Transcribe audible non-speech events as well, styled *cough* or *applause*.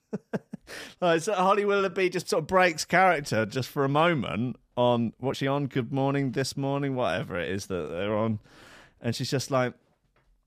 *laughs* like so Holly Willoughby just sort of breaks character just for a moment on what she on Good Morning this morning whatever it is that they're on, and she's just like,